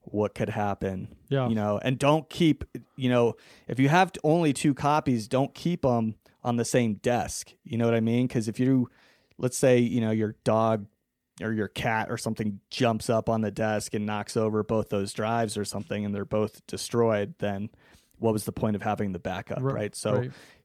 what could happen yeah you know and don't keep you know if you have only two copies don't keep them on the same desk you know what i mean because if you let's say you know your dog or your cat or something jumps up on the desk and knocks over both those drives or something and they're both destroyed then what was the point of having the backup right, right? so right.